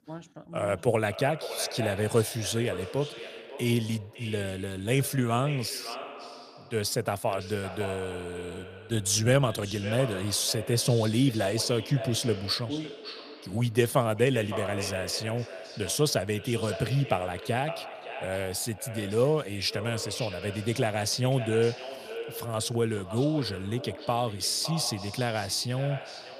pense, oui. euh, pour la CAC, ce qu'il avait refusé à l'époque. Et li, le, le, l'influence de cette affaire, de, de, de, de Duhem, entre guillemets, de, c'était son livre, La SAQ Pousse le bouchon, oui. où il défendait la libéralisation de ça. Ça avait été repris par la CAC, euh, cette idée-là, et justement, c'est ça, on avait des déclarations de. François Legault, je l'ai quelque part ici, ses déclarations.